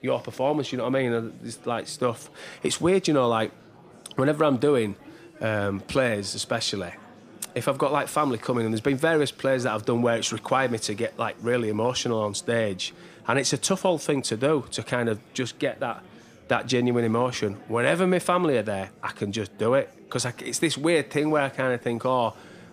your performance you know what i mean this, like stuff it's weird you know like whenever i'm doing um plays especially if i've got like family coming and there's been various plays that i've done where it's required me to get like really emotional on stage and it's a tough old thing to do to kind of just get that that genuine emotion whenever my family are there i can just do it because it's this weird thing where i kind of think oh